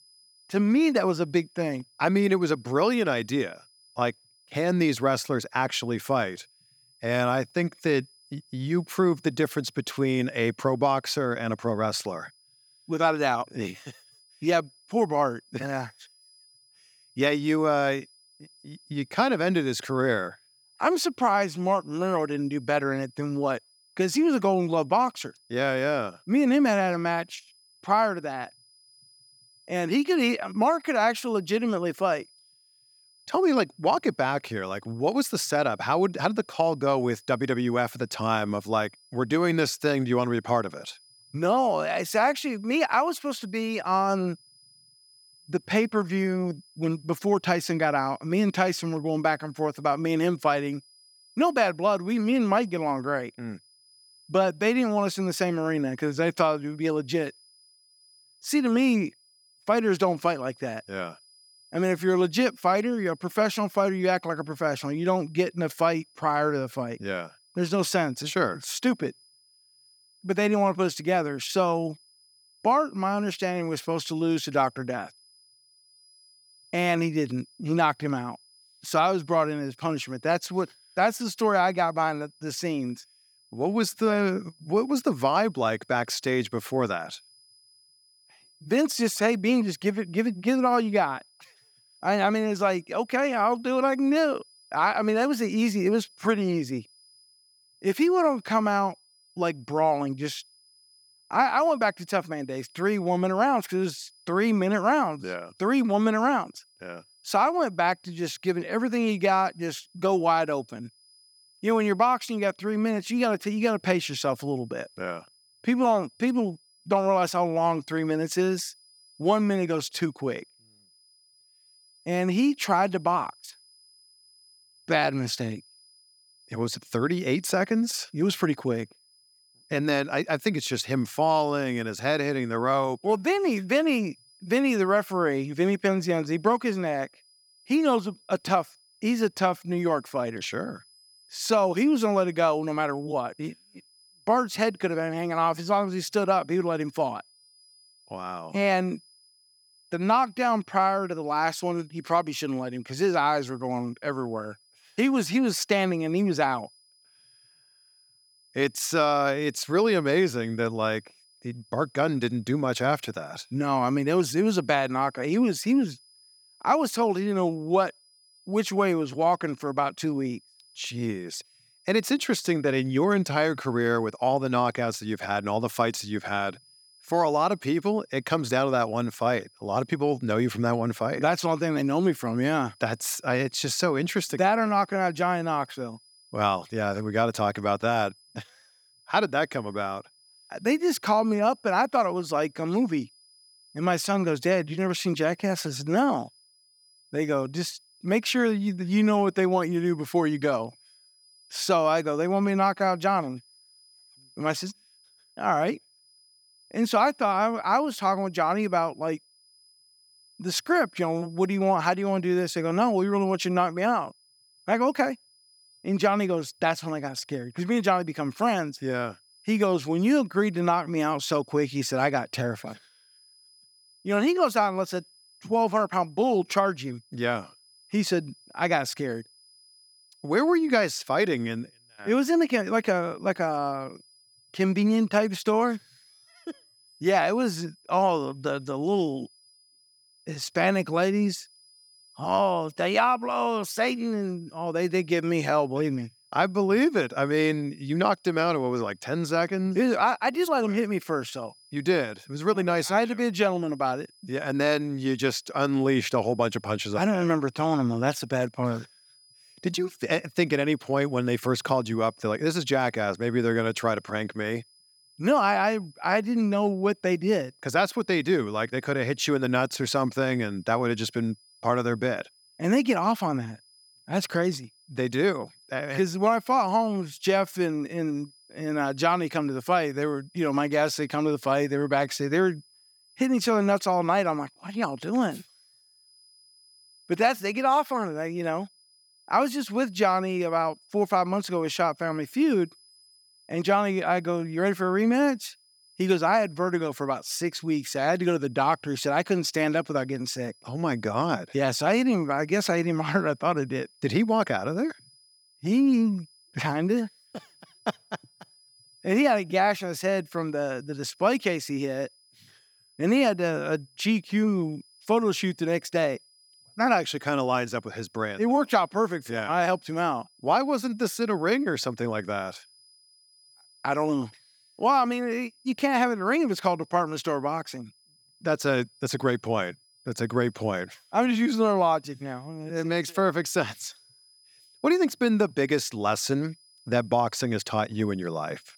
to me that was a big thing i mean it was a brilliant idea like can these wrestlers actually fight and i think that y- you proved the difference between a pro boxer and a pro wrestler without a doubt hey. yeah poor bart yeah you know? yeah you uh Y- you kind of ended his career. I'm surprised Martin Lero didn't do better in it than what, because he was a Golden Glove boxer. Yeah, yeah. Me and him had had a match prior to that, and he could, he, Mark could actually legitimately fight. Tell me, like, walk it back here. Like, what was the setup? How would, how did the call go with WWF at the time of like, we're doing this thing. Do you want to be a part of it? No, it's actually me. I was supposed to be on. The pay-per-view when before Tyson got out, me and Tyson were going back and forth about me and him fighting. No bad blood. We me and Mike get along great. Mm. But they didn't want us in the same arena because they thought it would be legit. See, to me, fighters don't fight like that. Yeah. I mean, if you're a legit fighter, you're a professional fighter, you act like a professional. You don't get in a fight prior to the fight. Yeah. There's no sense. It's sure. Stupid. But they didn't want to put us together. So Bart, my understanding, was supposed to lose to Dr. Death. And he didn't. He knocked him out. So I was brought in as punishment. That's what. That's the story I got behind the, the scenes. What was the What was the vibe like backstage before that? Vince just hey, Bean, just give it, give it, give it all you got. I, I mean, it's like okay, I'll do what I can do. I, I mean, that was easy. It was pretty easy. If he would have come out like brawling, just. I, I went back to tough man days, three one minute rounds because it's three minute rounds. Yeah. Three one minute rounds. Yeah. So I went back to just giving everything he got, just go wide open. You know, when you're boxing, you got three minutes, you got to, you got to pace yourself a little bit. Yeah. People don't, people don't realize how long three minutes is. One minute goes too quick. And he tried to box. Bad mistake. It was 38 seconds. It was pretty quick. And then I, I think it's just him falling and his head hitting the rope. Well, Vinny, Vinny, Vinny the referee, Vinny Penzianzi, broke his neck. He knows a tough, he's a tough New York fighter. Sure. So he was going to let it go no matter what. He, Bart's head could have been hanging off. As long as he stood up, he would let him fight. Wow. And the knockdown prior to the last one, he probably shouldn't let him because his eyes were going everywhere. He was, he was standing and he was out. It's uh, it's really amazing that like Bark Gunn didn't do much after that. No, I mean it was it was a bad knockout. He was he was, I was told he didn't know what which way he was walking for about two weeks. Jeez, and it's interesting that in your entire career with all the knockouts that you've had and all the fights that you've had, for a lot of people it comes down to that one fight. A lot of people know you from that one fight. That's the only thing they know me from. Yeah, that's I, it's just so interesting. That or knocking out Giant Knoxville. Well, yeah, I think we got to talk about that. How did that come about? They just called me up, and I thought it was like a movie. And my son goes, Dad, you never seen Jackass? I said, no. They go, just make sure that you, that you know what they want you to do before you go. So I go, they want me to knock out Johnny. And my sister, all right. And so I thought, I, I was talking with Johnny about, like, the script. You know, what do you want? How do you want to do this? They go, no, well, we really want you to knock me out. And I go, okay. And Johnny goes. That's when I got scared because me and Johnny become friends. Yeah. He goes. When you agreed to knock me out so quick, he said I got terrified. You know. And he goes out and lets a twelve hundred pound bull charge him. Yeah. He said I got scared. Where were you guys fighting? In, in and it was in the like a like a convenience type store. yeah. It was all the the little Hispanic ladies. Oh, Diablo, Satan! and Oh, they they give me hell. Believe me, I believe it. I mean, you knocked him out in what was it, like ten seconds. I just let him hit me first, though. You did. It was really I, nice. I had you. to be a gentleman about it. Yeah, and then you just unleashed a whole bunch of punches. I of don't you. remember throwing them. That's a bad part. Did you f- think at any point when they first called you up, they're like, "This is jackass"? Maybe they're gonna try to prank me. No, I I, I didn't know what they did because that's what they do. Like they could have hit you in the nuts or something, and that would have just been. Part of their bed, and they get off on that. That's crazy. They do, because when I fought Holmes, Jeff, and and and uh, Johnny come to the fight, they were, you know, my guys. They come to the fight, they were back say they were hitting each other nuts all night. I'm like, what are y'all doing? But that's they get off on it. You know, I was just with Johnny about four or five months ago We Shot Family Feud, and Johnny, I go, you ready for a rematch? he goes i had vertigo for about six weeks so i had to go to the doctor who said i couldn't stand up without getting sick oh my god yes yeah, so i did him i guess i ate him harder i thought i did did he walk out of there he kind of and he had a gash on his head from the, the display case he hit and he had a, a gq photo shoot the next day that actually kind of lines up with his brand it worked out perfect yeah i helped him out why wasn't this in a ring or something like that i don't know well, I mean, you can't have it in a ring if it's called department store boxing. That's a that's a great point. That's a great point. I'm just using our logic now. It's, it makes yeah. perfect sense. What do you think's been the biggest lesson that boxing has taught you in your life?